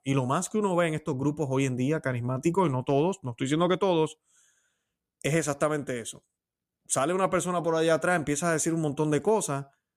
Y lo más que uno ve en estos grupos hoy en día, carismáticos, y no todos, no estoy diciendo que todos, es exactamente eso. Sale una persona por allá atrás, empieza a decir un montón de cosas